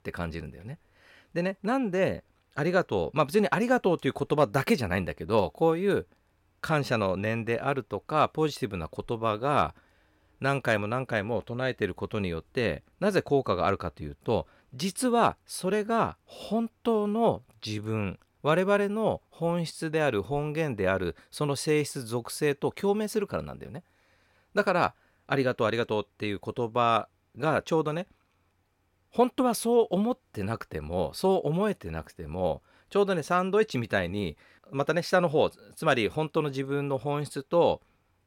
て感じるんだよね。でね、なんでありがとう、まあ別にありがとうという言葉だけじゃないんだけど、こういう感謝の念であるとかポジティブな言葉が何回も何回も唱えていることによって、なぜ効果があるかというと、実はそれが本当の自分。我々のの本本質質でである本源であるるる源その性質属性属と共鳴するからなんだよねだからありがとうありがとうっていう言葉がちょうどね本当はそう思ってなくてもそう思えてなくてもちょうどねサンドイッチみたいにまたね下の方つまり本当の自分の本質と